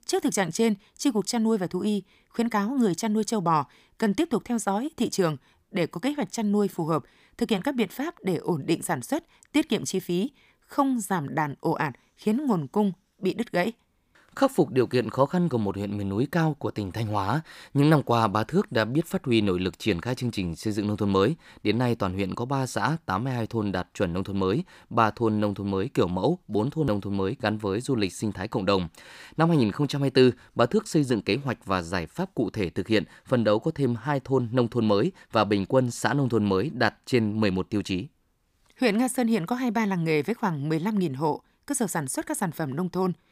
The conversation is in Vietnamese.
Trước thực trạng trên, chi cục chăn nuôi và thú y khuyến cáo người chăn nuôi châu bò cần tiếp tục theo dõi thị trường để có kế hoạch chăn nuôi phù hợp thực hiện các biện pháp để ổn định sản xuất tiết kiệm chi phí không giảm đàn ồ ạt khiến nguồn cung bị đứt gãy khắc phục điều kiện khó khăn của một huyện miền núi cao của tỉnh Thanh Hóa. Những năm qua, Bà Thước đã biết phát huy nội lực triển khai chương trình xây dựng nông thôn mới. Đến nay, toàn huyện có 3 xã, 82 thôn đạt chuẩn nông thôn mới, 3 thôn nông thôn mới kiểu mẫu, 4 thôn nông thôn mới gắn với du lịch sinh thái cộng đồng. Năm 2024, Bà Thước xây dựng kế hoạch và giải pháp cụ thể thực hiện, phần đấu có thêm 2 thôn nông thôn mới và bình quân xã nông thôn mới đạt trên 11 tiêu chí. Huyện Nga Sơn hiện có 23 làng nghề với khoảng 15.000 hộ, cơ sở sản xuất các sản phẩm nông thôn